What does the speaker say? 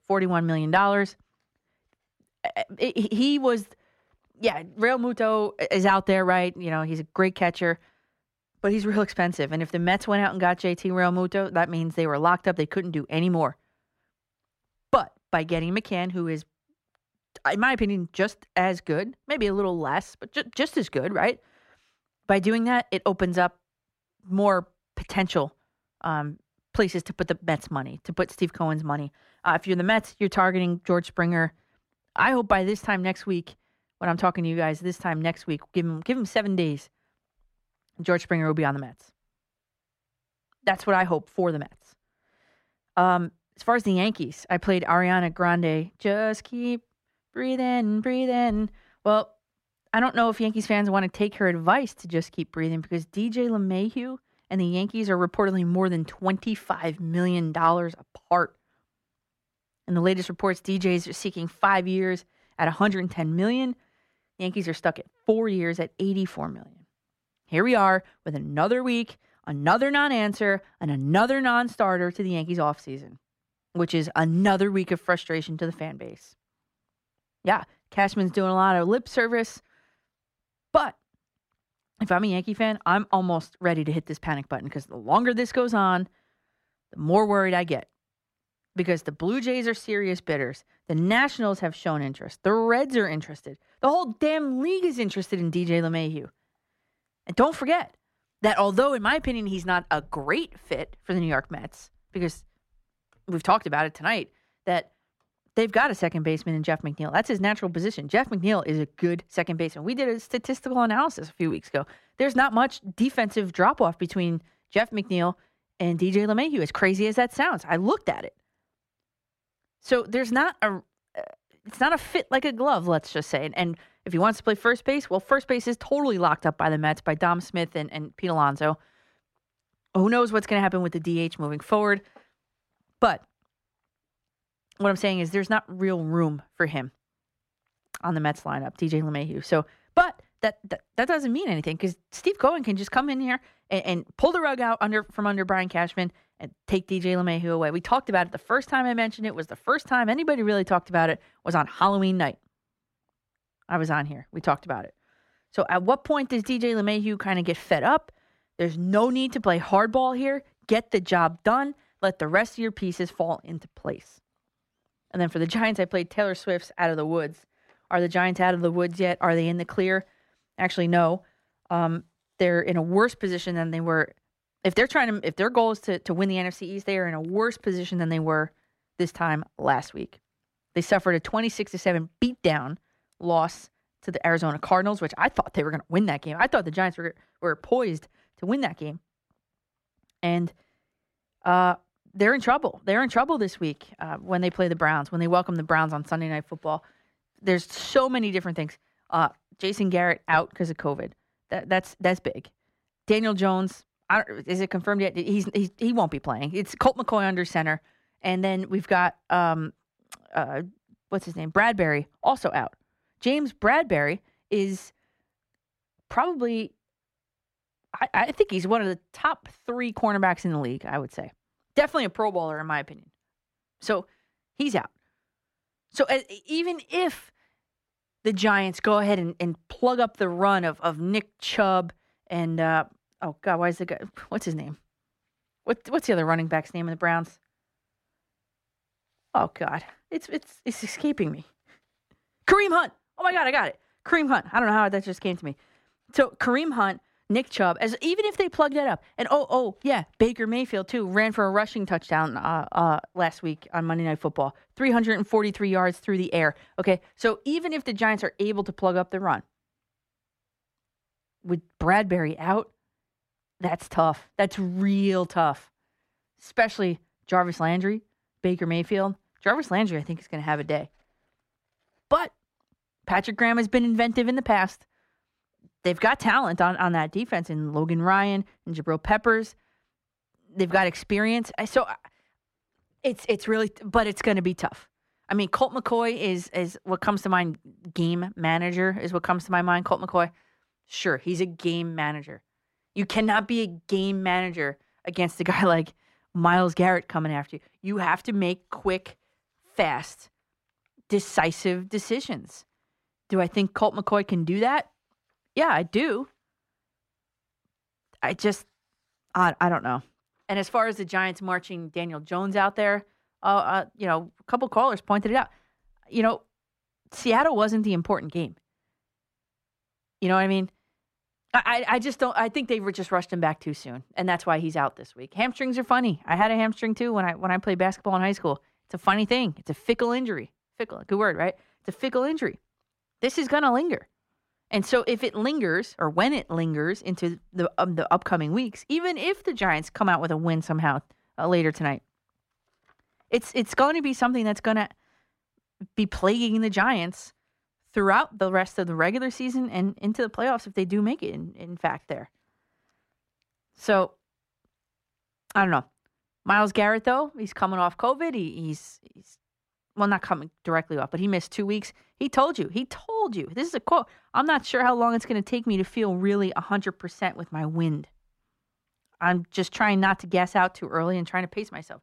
$41 million he was yeah real muto is out there right you know he's a great catcher but he's real expensive and if the mets went out and got jt real muto that means they were locked up they couldn't do any more but by getting mccann who is in my opinion just as good maybe a little less but just as good right by doing that it opens up more potential um, places to put the mets money to put steve cohen's money uh, if you're the mets you're targeting george springer I hope by this time next week, when I'm talking to you guys, this time next week, give him give him seven days. George Springer will be on the Mets. That's what I hope for the Mets. Um, as far as the Yankees, I played Ariana Grande. Just keep breathing, breathing. Well, I don't know if Yankees fans want to take her advice to just keep breathing because DJ Lemayhew and the Yankees are reportedly more than twenty five million dollars apart. In the latest reports, DJs are seeking five years at 110 million. The Yankees are stuck at four years at 84 million. Here we are with another week, another non-answer, and another non-starter to the Yankees offseason, which is another week of frustration to the fan base. Yeah, Cashman's doing a lot of lip service, but if I'm a Yankee fan, I'm almost ready to hit this panic button because the longer this goes on, the more worried I get. Because the Blue Jays are serious bidders. The Nationals have shown interest. The Reds are interested. The whole damn league is interested in DJ LeMahieu. And don't forget that, although, in my opinion, he's not a great fit for the New York Mets, because we've talked about it tonight, that they've got a second baseman in Jeff McNeil. That's his natural position. Jeff McNeil is a good second baseman. We did a statistical analysis a few weeks ago. There's not much defensive drop off between Jeff McNeil and DJ LeMahieu, as crazy as that sounds. I looked at it. So there's not a – it's not a fit like a glove, let's just say. And if he wants to play first base, well, first base is totally locked up by the Mets, by Dom Smith and, and Pete Alonso. Who knows what's going to happen with the DH moving forward. But what I'm saying is there's not real room for him on the Mets lineup, D.J. LeMahieu. So – but – that, that, that doesn't mean anything because Steve Cohen can just come in here and, and pull the rug out under from under Brian Cashman and take DJ Lemayhu away. We talked about it the first time I mentioned it was the first time anybody really talked about it was on Halloween night. I was on here. We talked about it. So at what point does DJ Lemayhu kind of get fed up? There's no need to play hardball here. Get the job done. Let the rest of your pieces fall into place. And then for the Giants, I played Taylor Swift's "Out of the Woods." Are the Giants out of the woods yet? Are they in the clear? Actually, no, um, they're in a worse position than they were. If they're trying to, if their goal is to, to, win the NFC East, they are in a worse position than they were this time last week. They suffered a 26 to seven beat down loss to the Arizona Cardinals, which I thought they were going to win that game. I thought the Giants were, were poised to win that game. And, uh, they're in trouble. They're in trouble this week, uh, when they play the Browns, when they welcome the Browns on Sunday night football, there's so many different things, uh, Jason Garrett out because of COVID. That, that's, that's big. Daniel Jones, I don't, is it confirmed yet? He's, he's, he won't be playing. It's Colt McCoy under center. And then we've got um uh what's his name? Bradbury, also out. James Bradbury is probably I, I think he's one of the top three cornerbacks in the league, I would say. Definitely a pro bowler, in my opinion. So he's out. So as, even if the giants go ahead and, and plug up the run of, of nick chubb and uh, oh god why is the guy what's his name what, what's the other running back's name in the browns oh god it's it's it's escaping me kareem hunt oh my god i got it kareem hunt i don't know how that just came to me so kareem hunt Nick Chubb, as even if they plug that up, and oh, oh, yeah, Baker Mayfield too ran for a rushing touchdown uh, uh, last week on Monday Night Football, three hundred and forty three yards through the air. Okay, so even if the Giants are able to plug up the run with Bradbury out, that's tough. That's real tough, especially Jarvis Landry, Baker Mayfield. Jarvis Landry, I think, is going to have a day, but Patrick Graham has been inventive in the past. They've got talent on, on that defense, in Logan Ryan and Jabril Peppers. They've got experience, so it's it's really, but it's going to be tough. I mean, Colt McCoy is is what comes to mind. Game manager is what comes to my mind. Colt McCoy, sure, he's a game manager. You cannot be a game manager against a guy like Miles Garrett coming after you. You have to make quick, fast, decisive decisions. Do I think Colt McCoy can do that? Yeah, I do. I just I, I don't know. And as far as the Giants marching Daniel Jones out there, uh, uh, you know, a couple callers pointed it out. You know, Seattle wasn't the important game. You know what I mean? I I just don't I think they were just rushed him back too soon, and that's why he's out this week. Hamstrings are funny. I had a hamstring too when I when I played basketball in high school. It's a funny thing. It's a fickle injury. Fickle, good word, right? It's a fickle injury. This is going to linger. And so if it lingers or when it lingers into the um, the upcoming weeks, even if the Giants come out with a win somehow uh, later tonight. It's it's going to be something that's going to be plaguing the Giants throughout the rest of the regular season and into the playoffs if they do make it in, in fact there. So I don't know. Miles Garrett though, he's coming off covid. He he's, he's well, not coming directly off, but he missed two weeks. He told you. He told you. This is a quote. I'm not sure how long it's going to take me to feel really 100% with my wind. I'm just trying not to guess out too early and trying to pace myself.